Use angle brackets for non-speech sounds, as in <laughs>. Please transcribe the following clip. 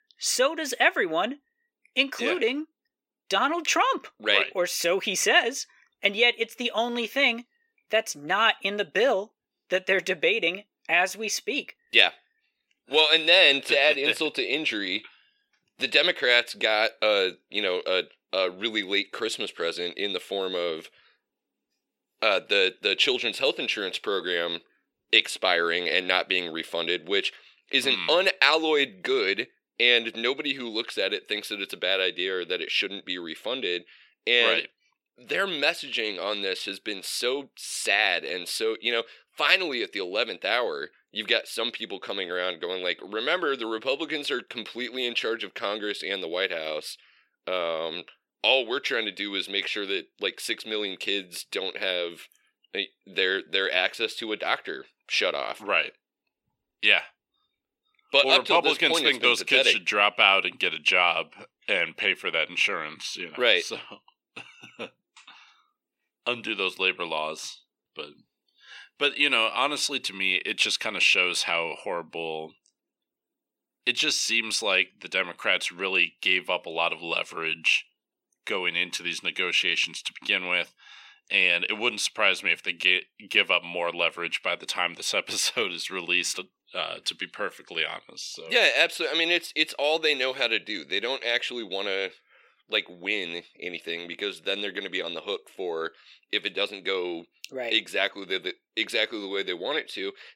so does everyone, including yeah. donald trump, right? or so he says. and yet it's the only thing that's not in the bill that they're debating as we speak. yeah. well, and then to add <laughs> insult to injury, the Democrats got a uh, you know a, a really late Christmas present in the form of uh, the the children's health insurance program expiring and not being refunded, which is an hmm. unalloyed good, and nobody who looks at it thinks that it's a bad idea or that it shouldn't be refunded. And right. their messaging on this has been so sad and so you know. Finally, at the 11th hour, you've got some people coming around going like, remember, the Republicans are completely in charge of Congress and the White House. Um, all we're trying to do is make sure that like six million kids don't have a, their their access to a doctor shut off. Right. Yeah. But well, Republicans point, think those pathetic. kids should drop out and get a job and pay for that insurance. You know? Right. So. <laughs> Undo those labor laws, but. But, you know, honestly, to me, it just kind of shows how horrible it just seems like the Democrats really gave up a lot of leverage going into these negotiations to begin with. And it wouldn't surprise me if they get, give up more leverage by the time this episode is released, uh, to be perfectly honest. So. Yeah, absolutely. I mean, it's it's all they know how to do. They don't actually want to, like, win anything because then they're going to be on the hook for. If it doesn't go right. exactly the, the exactly the way they want it to,